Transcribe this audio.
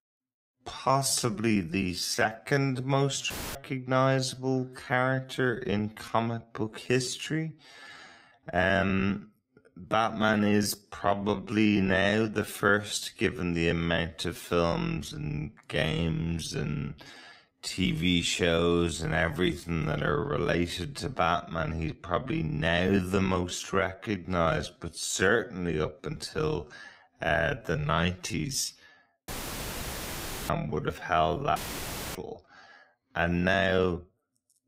possibly the second most recognizable character in comic book history. Um, Batman is probably now the first, given the amount of films and games and TV shows and everything that are related to Batman. He's probably now the most recognized, but certainly up until uh, the 90s. Superman would have held that title. And now